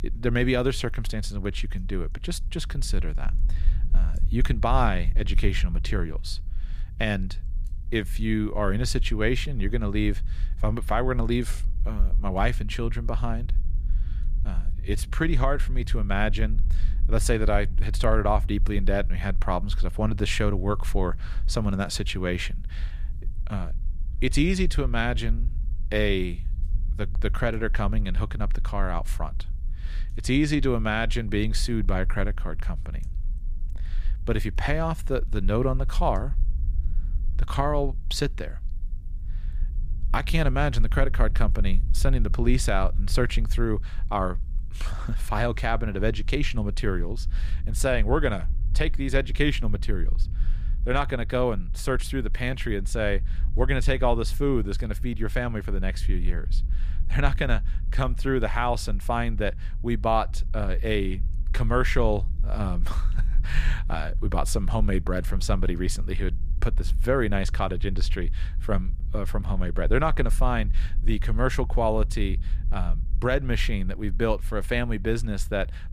there may be other circumstances in which you can do it, but just just consider that. Uh, you can buy educational materials. And if you are in a situation, you're going to leave, if, I'm, if I were going to leave uh, my wife and children behind, uh, it's pretty hard for me to imagine. Let's say that I had started off deeply in debt and we had problems because I've wanted the show to work for someone in that situation. Uh, it's easy to imagine a the, the creditor coming and hooking up the car out front, it's easy to imagine being sued by a credit card company. But if you pay off the, the note on the car, the car will sit there. I can't imagine the credit card company sending the police out and searching through our file cabinet of educational materials and saying, We're going to take these educational materials. They're not going to go and search through the pantry and say, We're going to take all this food that's going to feed your family for the next few years. They're not going to come through the house and find that we bought uh, a commercial. Um, Uh, we bought some homemade bread from somebody recently who had put this very nice cottage industry from, uh, from homemade bread. They 're not going to find the commercial quality um, bread machine that we've built for a family business that